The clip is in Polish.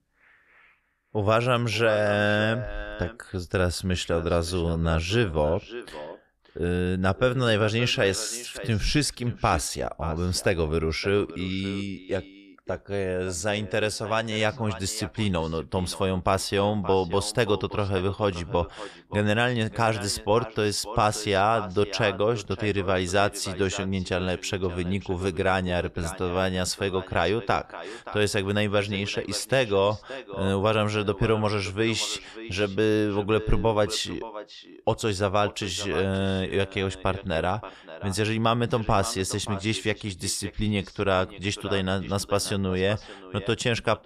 Uważam, że tak teraz myślę od razu na żywo. Na pewno najważniejsza jest w tym wszystkim pasja. O, bym z tego wyruszył i jak. Tak, zainteresowanie jakąś dyscypliną, no, tą swoją pasją, bo, bo z tego to trochę wychodzi. Bo generalnie każdy sport to jest pasja do czegoś, do tej rywalizacji, do osiągnięcia lepszego wyniku, wygrania, reprezentowania swojego kraju. Tak, to jest jakby najważniejsze. I z tego y, uważam, że dopiero możesz wyjść, żeby w ogóle próbować o coś zawalczyć y, jakiegoś partnera. Więc jeżeli mamy tą pasję, jesteśmy gdzieś w jakiejś dyscyplinie, która gdzieś tutaj na, nas pasjonuje, no to ciężka